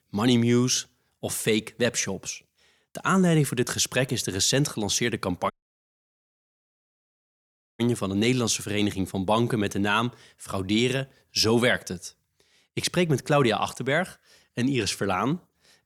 moneymuse of fake webshops. De aanleiding voor dit gesprek is de recent gelanceerde campagne... van de Nederlandse Vereniging van Banken met de naam Frauderen Zo Werkt Het. Ik spreek met Claudia Achterberg... En Iris Verlaan,